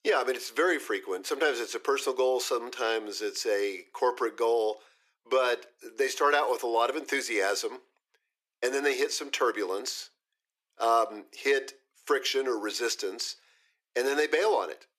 yeah i mean it's very frequent sometimes it's a personal goal sometimes it's a corporate goal but they start out with a lot of enthusiasm and then they hit some turbulence um, hit friction or resistance and then they bail on it